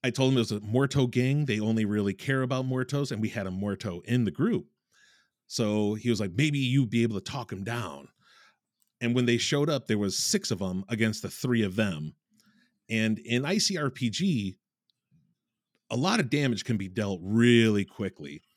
I told him it was a morto gang. They only really care about mortos and we had a morto in the group. So he was like, maybe you'd be able to talk him down. And when they showed up, there was six of them against the three of them. And in ICRPG, a lot of damage can be dealt really quickly.